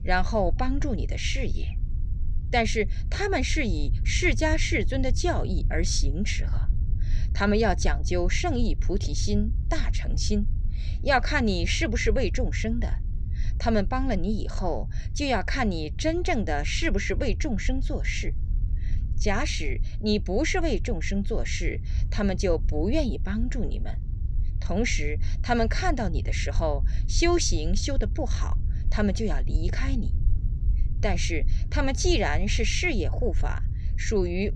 然后帮助你的事业。但是他们是以释迦世尊的教义而行之啊，他们要讲究圣意、菩提心、大乘心，要看你是不是为众生的。他们帮了你以后，就要看你真正的是不是为众生做事。假使你不是为众生做事，他们就不愿意帮助你们。同时，他们看到你的时候，修行修的不好，他们就要离开你。但是，他们既然是事业护法，属于